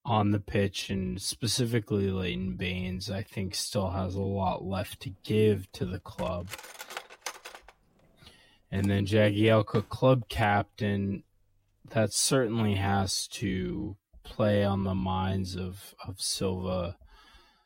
On the pitch, and specifically Leighton Baines, I think still has a lot left to give to the club. And then Jagielka, club captain, that certainly has to play on the minds of of Silva